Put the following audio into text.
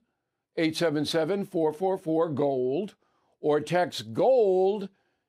444 Gold, or text Gold to